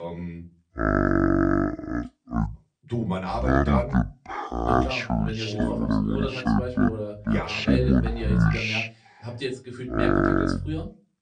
a, a not a good passer. It's not what I want to say. But but someone who's. Um,